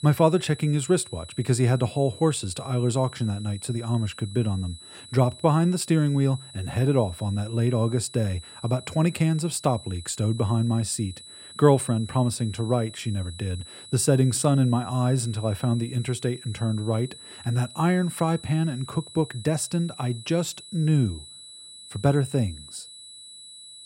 My father checking his wristwatch because he had to haul horses to Eiler's auction that night so the Amish could bid on them. Dropped behind the steering wheel and headed off on that late August day, about twenty cans of stop leak stowed behind my seat. Girlfriend promising to write, she never did, the setting sun in my eyes until I found the interstate and turned right, and that iron fry pan and cookbook destined I just knew for better things.